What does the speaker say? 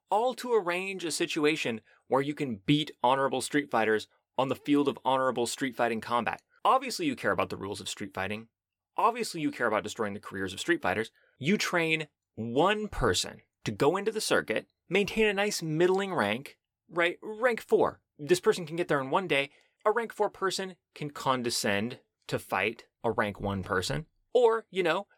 all to arrange a situation where you can beat honorable street fighters. On the field of honorable street fighting combat. Obviously, you care about the rules of street fighting. Obviously, you care about destroying the careers of street fighters. You train one person to go into the circuit, maintain a nice middling rank, right? Rank four. This person can get there in one day. A rank four person can condescend to fight a rank one person. Or, you know,